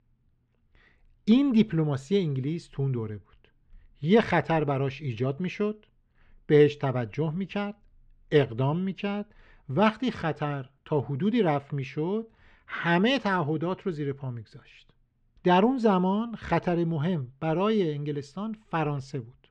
این دیپلماسی انگلیس تون دوره بود یه خطر براش ایجاد میشد بهش توجه میکرد اقدام میکرد وقتی خطر تا حدودی رفت میشد همه تعهدات رو زیر پا میگذاشت در اون زمان خطر مهم برای انگلستان فرانسه بود